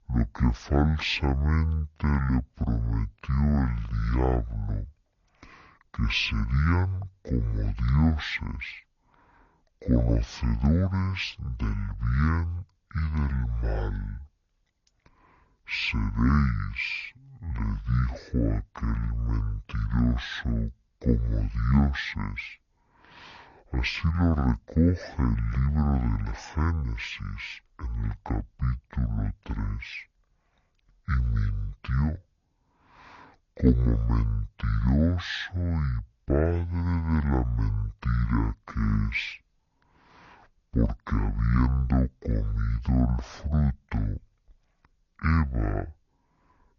lo que falsamente le prometió el diablo, que serían como dioses, conocedores del bien y del mal. Seréis, le dijo aquel mentiroso, como dioses. Así lo recoge el libro del Génesis, en el capítulo 3. Y mintió, como mentiroso y padre de la mentira que es. Porque habiendo comido el fruto, Eva